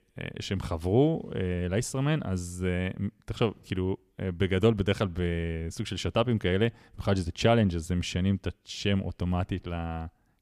שהם חברו uh, ל-Isroman, אז uh, תחשוב, כאילו, uh, בגדול, בדרך כלל בסוג של שת"פים כאלה, במיוחד שזה צ'אלנג' אז הם משנים את השם אוטומטית